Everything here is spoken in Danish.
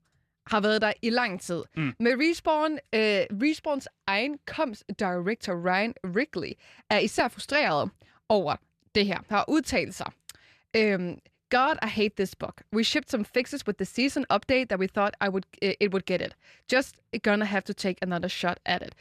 har været der i lang tid. Mm. Med Respawn, øh, Respawns egen Koms director, Ryan Wrigley, er især frustreret over det her, har udtalt sig, øhm, God, I hate this book. We shipped some fixes with the season update, that we thought I would, it would get it. Just gonna have to take another shot at it.